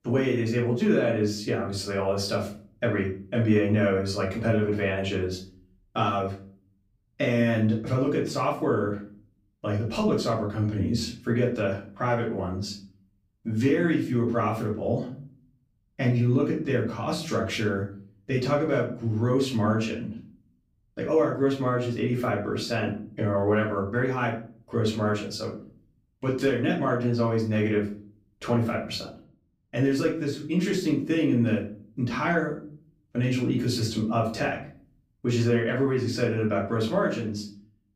the way it is able to do that is you know obviously all this stuff every mba knows like competitive advantages of and if i look at software like the public software companies, forget the private ones, very few are profitable. And you look at their cost structure, they talk about gross margin. Like, oh, our gross margin is 85% you know, or whatever, very high gross margin. So, but their net margin is always negative 25%. And there's like this interesting thing in the entire financial ecosystem of tech, which is that everybody's excited about gross margins,